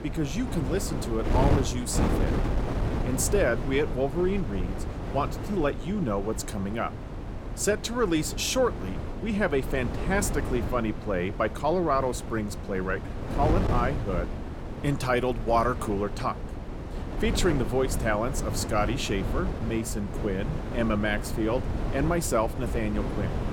because you can listen to it all as you see fit. Instead, we at Wolverine Reads want to let you know what's coming up. Set to release shortly, we have a fantastically funny play by Colorado Springs playwright Colin I. Hood entitled Water Cooler Talk, featuring the voice talents of Scotty Schaefer, Mason Quinn, Emma Maxfield, and myself, Nathaniel Quinn.